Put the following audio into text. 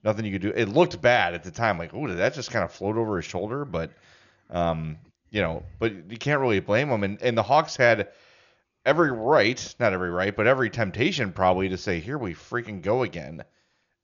nothing you could do. It looked bad at the time. Like, oh, did that just kind of float over his shoulder? But, um, you know but you can't really blame them and, and the hawks had every right not every right but every temptation probably to say here we freaking go again